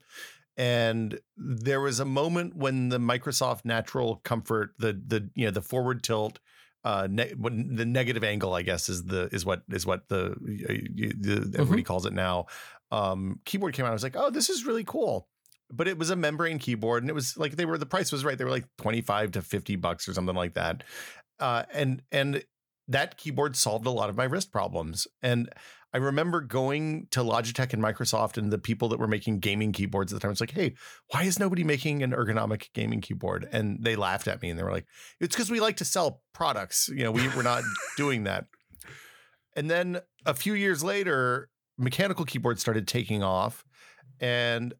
And there was a moment when the Microsoft Natural Comfort the the you know the forward tilt uh ne- when the negative angle I guess is the is what is what the, uh, you, the everybody mm-hmm. calls it now um keyboard came out I was like oh this is really cool. But it was a membrane keyboard and it was like they were the price was right. They were like 25 to 50 bucks or something like that. Uh, and and that keyboard solved a lot of my wrist problems. And I remember going to Logitech and Microsoft, and the people that were making gaming keyboards at the time It's like, Hey, why is nobody making an ergonomic gaming keyboard? And they laughed at me and they were like, It's because we like to sell products, you know, we we're not doing that. And then a few years later, mechanical keyboards started taking off. And